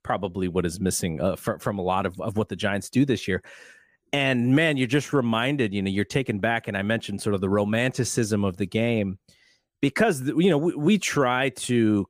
probably what is missing uh, from from a lot of of what the giants do this year and man you're just reminded you know you're taken back and i mentioned sort of the romanticism of the game because you know we, we try to